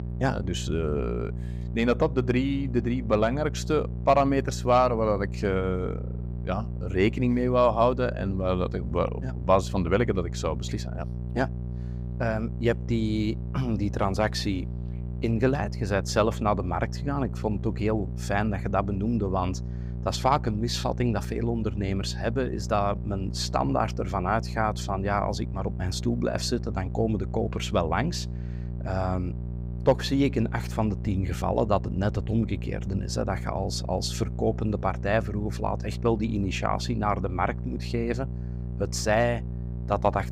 Ja. Dus ik uh, denk nee, dat dat de drie, de drie belangrijkste parameters waren waar ik uh, ja, rekening mee wou houden, en waar dat op basis van de welke dat ik zou beslissen. Ja. Ja. Um, je hebt die, die transactie ingeleid. Je bent zelf naar de markt gegaan. Ik vond het ook heel fijn dat je dat benoemde. want... Dat is vaak een misvatting dat veel ondernemers hebben, is dat men standaard ervan uitgaat van, ja, als ik maar op mijn stoel blijf zitten, dan komen de kopers wel langs. Um, toch zie ik in acht van de tien gevallen dat het net het omgekeerde is. Hè, dat je als, als verkopende partij vroeg of laat echt wel die initiatie naar de markt moet geven. Het zij dat dat